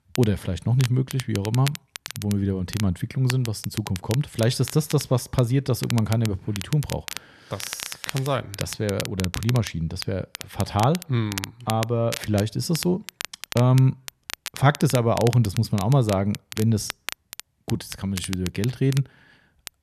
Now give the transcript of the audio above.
oder vielleicht noch nicht möglich, wie auch immer, wo wir wieder beim Thema Entwicklung sind, was in Zukunft kommt. Vielleicht ist das das, was passiert, dass irgendwann keiner über Politur braucht. Das kann sein. Das wäre oder Poliermaschinen, das wäre fatal. Mhm. Aber vielleicht ist das so. Ähm, Fakt ist aber auch, und das muss man auch mal sagen, wenn das, gut, jetzt kann man nicht wieder über Geld reden,